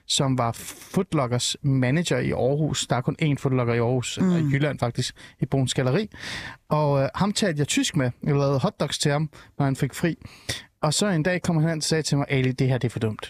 som var Footlockers manager i Aarhus. Der er kun én Footlocker i Aarhus, mm. eller i Jylland faktisk, i Brunsgalleri. Og øh, ham talte jeg tysk med. Jeg lavede hotdogs til ham, når han fik fri. Og så en dag kom han hen og sagde til mig, Ali, det her, det er for dumt.